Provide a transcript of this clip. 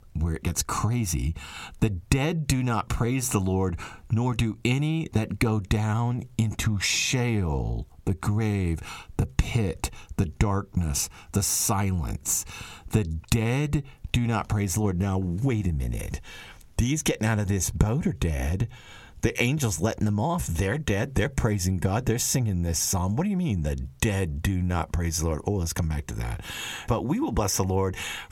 where it gets crazy. The dead do not praise the Lord, nor do any that go down into shale, the grave, the pit, the darkness, the silence. The dead do not praise the Lord. Now, wait a minute. These getting out of this boat are dead. The angels letting them off. They're dead. They're praising God. They're singing this psalm. What do you mean? The dead do not praise the Lord. Oh, let's come back to that. But we will bless the Lord